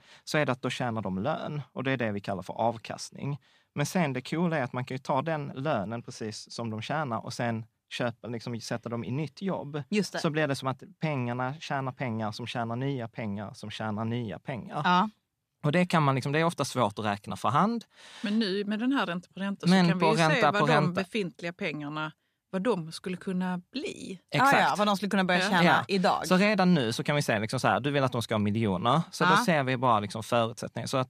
så är det att då tjänar de lön och det är det vi kallar för avkastning. Men sen det coola är att man kan ju ta den lönen precis som de tjänar och sen köpa, liksom, sätta dem i nytt jobb. Så blir det som att pengarna tjänar pengar som tjänar nya pengar som tjänar nya pengar. Ja. Och det, kan man liksom, det är ofta svårt att räkna för hand. Men nu med den här räntan på ränta, så Men kan på vi ju se vad de ränta... befintliga pengarna vad de skulle kunna bli. Exakt. Ah, ja, vad de skulle kunna börja tjäna ja. idag. Så redan nu så kan vi se, liksom så här, du vill att de ska ha miljoner. Så ah. då ser vi bara liksom förutsättningar. Så